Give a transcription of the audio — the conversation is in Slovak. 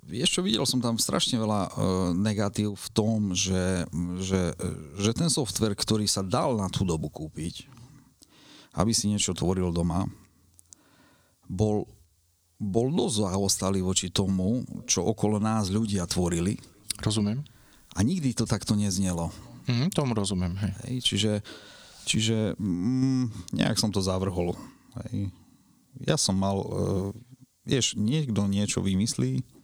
Je čo, videl som tam strašne veľa e, negatív v tom, že, že, že ten software, ktorý sa dal na tú dobu kúpiť, aby si niečo tvoril doma, bol, bol dosť zaostalý voči tomu, čo okolo nás ľudia tvorili. Rozumiem. A nikdy to takto neznelo. Mm, tom rozumiem. Hej. Hej, čiže čiže m, nejak som to zavrhol. Hej. Ja som mal... Vieš niekto niečo vymyslí.